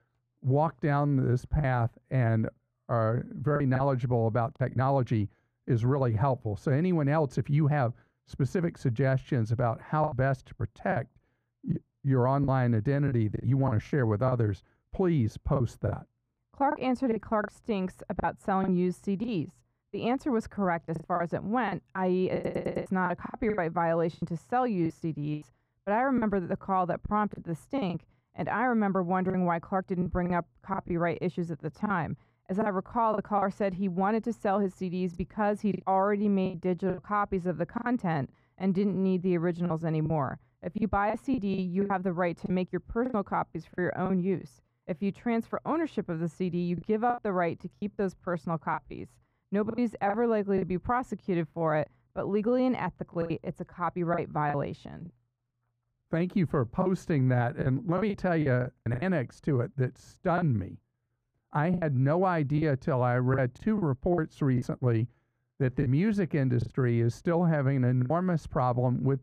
walked down this path and are very knowledgeable about technology is really helpful. So, anyone else, if you have specific suggestions about how best to protect your online identity that you want to share with others, please post that. Clark answered a Clark stinks about selling used CDs. The answer was correct as far as it went, i.e. it's not a copyright violation to sell used CDs, but I remember that the call that prompted the stink and I remember wondering why Clark didn't bring up copyright issues at the time. As I recall, the caller said he wanted to sell his CDs because he'd already made digital copies of the content and didn't need the originals anymore. If you buy a CD, you have the right to make your personal copies for your own use. If you transfer ownership of the CD, you give up the right to keep those personal copies. Nobody's ever likely to be prosecuted for it, but legally and ethically it's a copyright violation. Thank you for posting that and let me tell you an annex to it that stunned me. I had no idea till I read two reports recently that the music industry is still having an enormous problem with